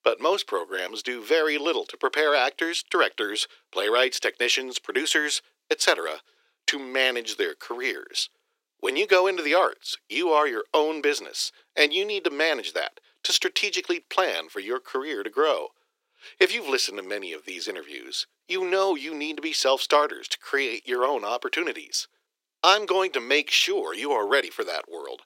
but most programs do very little to prepare actors, directors, playwrights, technicians, producers, etc. to manage their careers. When you go into the arts, you are your own business. And you need to manage that to strategically plan for your career to grow. If you've listened to many of these interviews, you know you need to be self starters to create your own opportunities. I'm going to make sure you are ready for that world.